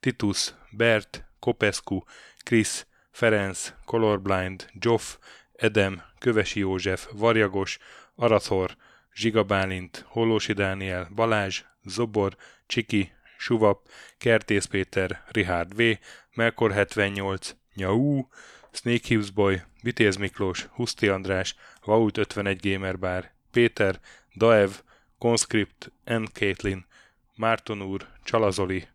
Titus, Bert, Kopescu, Krisz, Ferenc, Colorblind, Joff, Edem, Kövesi József, Varjagos, Arathor, Zsigabálint, Hollósi Dániel, Balázs, Zobor, Csiki, Suvap, Kertész Péter, Rihard V, Melkor 78, Nyau, Snake Hughes Boy, Vitéz Miklós, Huszti András, Vaut 51 Gémer Péter, Daev, Conscript, N. Caitlin, Márton úr, Csalazoli,